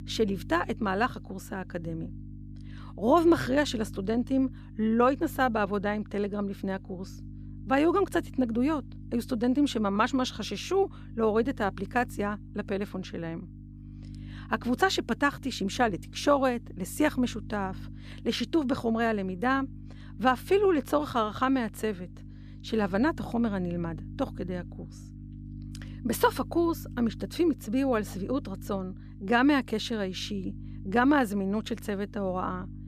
שליוותה את מהלך הקורס האקדמי. רוב מכריע של הסטודנטים לא התנסה בעבודה עם טלגרם לפני הקורס. והיו גם קצת התנגדויות, היו סטודנטים שממש ממש חששו להוריד את האפליקציה לפלאפון שלהם. הקבוצה שפתחתי שימשה לתקשורת, לשיח משותף, לשיתוף בחומרי הלמידה, ואפילו לצורך הערכה מהצוות של הבנת החומר הנלמד תוך כדי הקורס. בסוף הקורס המשתתפים הצביעו על שביעות רצון גם מהקשר האישי, גם מהזמינות של צוות ההוראה,